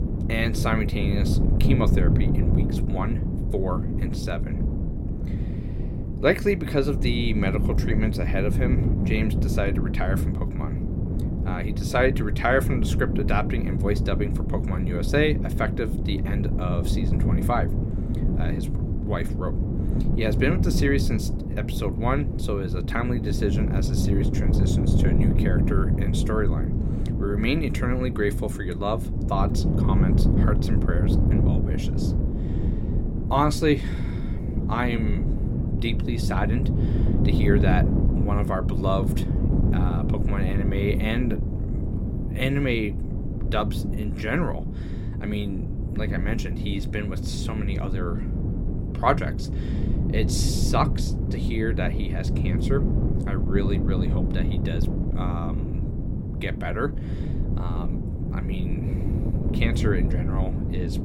And simultaneous chemotherapy in weeks 1, 4, and 7. Likely because of the medical treatments ahead of him, James decided to retire from Pokemon. Uh, he decided to retire from the script adapting and voice dubbing for Pokemon USA, effective the end of season 25, uh, his w- wife wrote. He has been with the series since episode 1, so it is a timely decision as the series transitions to a new character and storyline. We remain eternally grateful for your love, thoughts, comments, hearts, and prayers, and well wishes. Honestly, I'm deeply saddened to hear that one of our beloved uh, Pokemon anime and anime dubs in general, I mean, like I mentioned, he's been with so many other projects. It sucks to hear that he has cancer. I really, really hope that he does. Um, Get better. Um, I mean, cancer in general is